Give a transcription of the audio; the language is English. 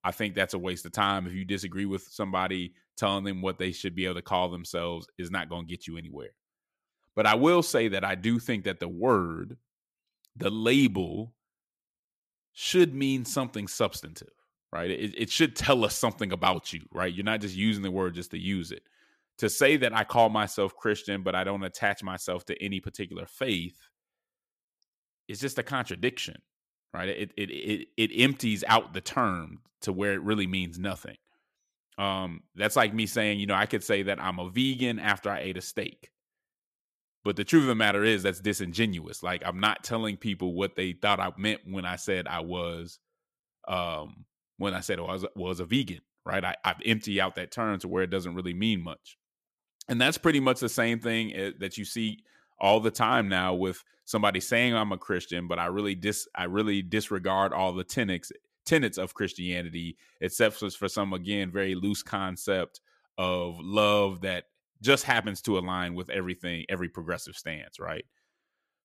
i think that's a waste of time if you disagree with somebody telling them what they should be able to call themselves is not going to get you anywhere but i will say that i do think that the word the label should mean something substantive right it, it should tell us something about you right you're not just using the word just to use it to say that i call myself christian but i don't attach myself to any particular faith is just a contradiction right it, it it it empties out the term to where it really means nothing um, that's like me saying you know i could say that i'm a vegan after i ate a steak but the truth of the matter is that's disingenuous like i'm not telling people what they thought i meant when i said i was um, when i said i was, was a vegan right i i've emptied out that term to where it doesn't really mean much and that's pretty much the same thing that you see all the time now with somebody saying i'm a christian but i really dis- i really disregard all the tenets tenets of christianity except for some again very loose concept of love that just happens to align with everything every progressive stance right